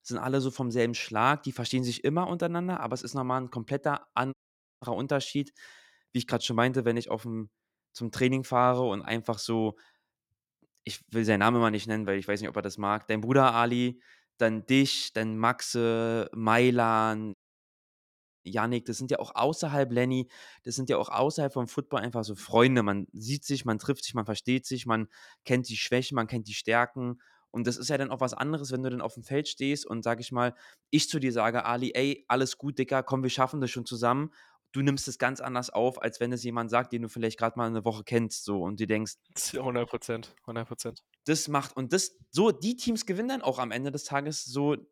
sind alle so vom selben Schlag, die verstehen sich immer untereinander, aber es ist nochmal ein kompletter anderer Unterschied, wie ich gerade schon meinte, wenn ich auf dem, zum Training fahre und einfach so, ich will seinen Namen mal nicht nennen, weil ich weiß nicht, ob er das mag, dein Bruder Ali. Dann dich, dann Maxe, Mailan, Yannick, das sind ja auch außerhalb, Lenny, das sind ja auch außerhalb vom Football einfach so Freunde. Man sieht sich, man trifft sich, man versteht sich, man kennt die Schwächen, man kennt die Stärken. Und das ist ja dann auch was anderes, wenn du dann auf dem Feld stehst und sag ich mal, ich zu dir sage, Ali, ey, alles gut, Dicker, komm, wir schaffen das schon zusammen. Du nimmst das ganz anders auf, als wenn es jemand sagt, den du vielleicht gerade mal eine Woche kennst so und dir denkst: 100 Prozent, 100 Prozent. Das macht und das, so, die Teams gewinnen dann auch am Ende des Tages so